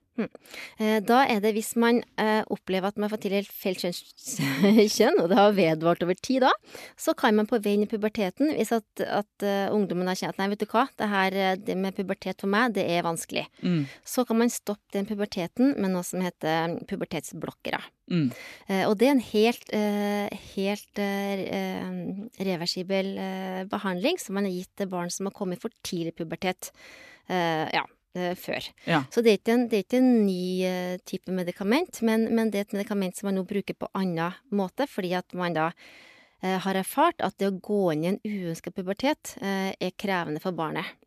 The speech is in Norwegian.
Da er det hvis man opplever at man får til helt feil kjønn, og det har vedvart over tid da, så kan man på vei inn i puberteten vise at, at ungdommen har erkjent at det, det med pubertet for meg, det er vanskelig. Mm. Så kan man stoppe den puberteten med noe som heter pubertetsblokkere. Mm. Og det er en helt, helt reversibel behandling som man har gitt barn som har kommet i for tidlig pubertet. ja ja. Så det er, ikke en, det er ikke en ny type medikament, men, men det er et medikament som man nå bruker på annen måte, fordi at man da eh, har erfart at det å gå inn i en uønska pubertet eh, er krevende for barnet.